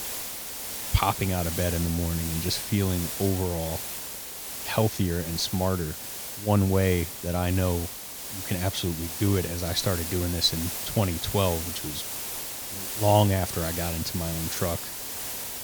popping out of bed in the morning and just feeling overall healthier and smarter one way that i know you can absolutely do it as i started doing this in 2012 which was long after i got into my own truck